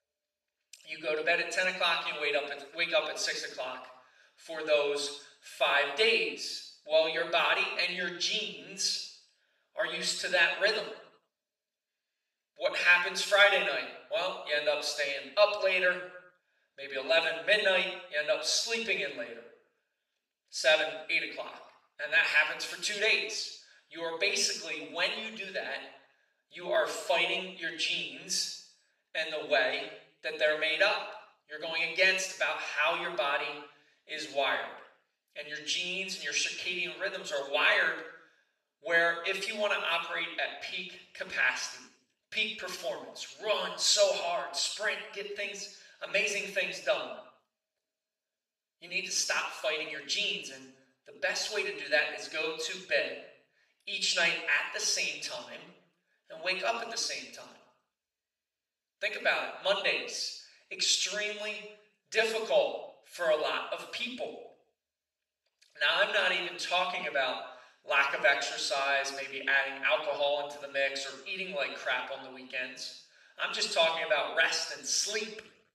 you go to bed at ten o'clock and wait up, at, wake up at six o'clock for those five days. Well, your body and your genes are used to that rhythm. What happens Friday night? Well, you end up staying up later, maybe eleven midnight. You end up sleeping in later, seven, eight o'clock, and that happens for two days. You are basically when you do that you are fighting your genes and the way that they're made up. You're going against about how your body is wired. And your genes and your circadian rhythms are wired where if you want to operate at peak capacity, peak performance, run so hard, sprint, get things amazing things done. You need to stop fighting your genes and the best way to do that is go to bed each night at the same time and wake up at the same time. Think about it. Mondays, extremely difficult for a lot of people. Now, I'm not even talking about lack of exercise, maybe adding alcohol into the mix or eating like crap on the weekends. I'm just talking about rest and sleep.